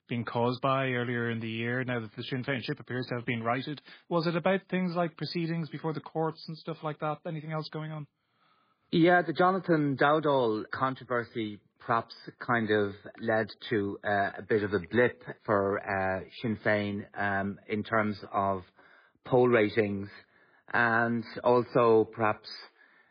been caused by earlier in the year now that the Sinn Féin ship appears to have been righted? Was it about things like proceedings before the courts and stuff like that? Anything else going on? Yeah, the Jonathan Dowdall controversy. Perhaps kind of led to uh, a bit of a blip for uh, Sinn Féin um, in terms of poll ratings, and also perhaps